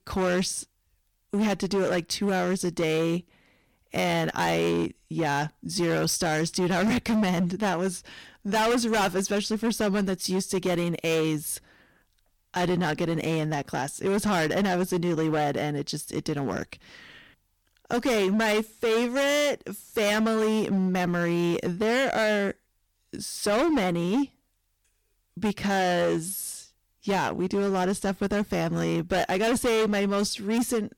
course. We had to do it like 2 hours a day, and I yeah, zero stars. Do not recommend. That was that was rough, especially for someone that's used to getting A's. I did not get an A in that class. It was hard, and I was a newlywed and it just it didn't work. Okay, my favorite family memory. There are so many because, yeah, we do a lot of stuff with our family. But I got to say, my most recent